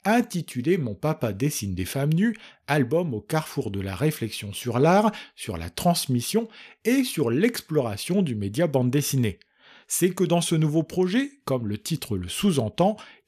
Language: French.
intitulé Mon papa dessine des femmes nues, album au carrefour de la réflexion sur l'art, sur la transmission et sur l'exploration du média-bande dessinée. C'est que dans ce nouveau projet, comme le titre le sous-entend,